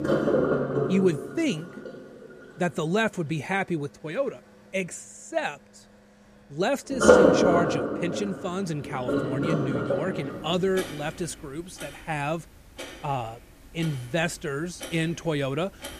you would think that the left would be happy with Toyota, except leftists in charge of pension funds in California, New York, and other leftist groups that have uh, investors in Toyota